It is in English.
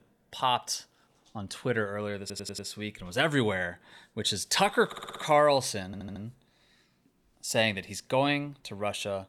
popped on Twitter earlier this week and was everywhere, which is Tucker Carlson saying that he's going to Russia